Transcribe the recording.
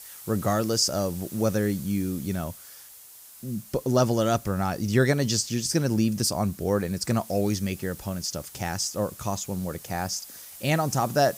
regardless of whether you, you know, level it up or not you're gonna just you're just gonna leave this on board and it's gonna always make your opponent stuff cast or cost one more to cast and on top of that